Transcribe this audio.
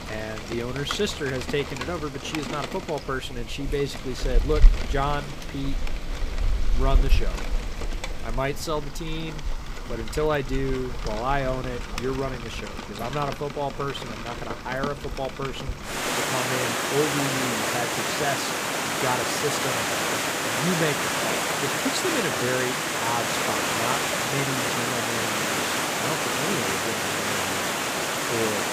And the owner's sister has taken it over, but she is not a football person. And she basically said, Look, John, Pete, run the show. I might sell the team, but until I do, while I own it, you're running the show because I'm not a football person. I'm not going to hire a football person to come in over you. You've had success, you've got a system. You make the call, which puts them in a very odd spot. Not many general managers, I don't think any other general managers, or